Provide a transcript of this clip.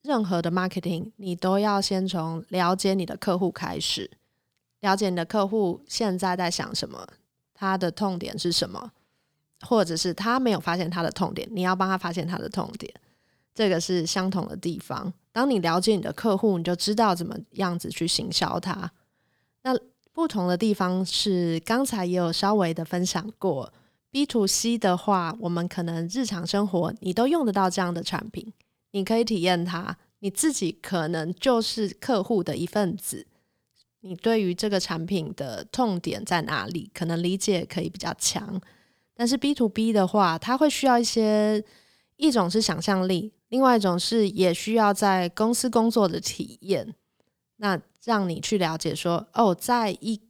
任何的 marketing，你都要先从了解你的客户开始，了解你的客户现在在想什么，他的痛点是什么，或者是他没有发现他的痛点，你要帮他发现他的痛点。这个是相同的地方。当你了解你的客户，你就知道怎么样子去行销他。那不同的地方是，刚才也有稍微的分享过。B to C 的话，我们可能日常生活你都用得到这样的产品，你可以体验它，你自己可能就是客户的一份子，你对于这个产品的痛点在哪里，可能理解可以比较强。但是 B to B 的话，它会需要一些一种是想象力，另外一种是也需要在公司工作的体验，那让你去了解说哦，在一